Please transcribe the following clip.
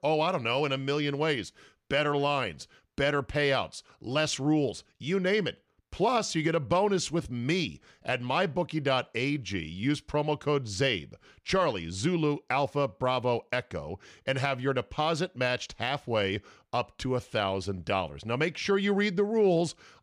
Oh, I don't know, in a million ways. Better lines, better payouts, less rules, you name it. Plus, you get a bonus with me at mybookie.ag. Use promo code ZABE, Charlie, Zulu, Alpha, Bravo, Echo, and have your deposit matched halfway up to $1,000. Now, make sure you read the rules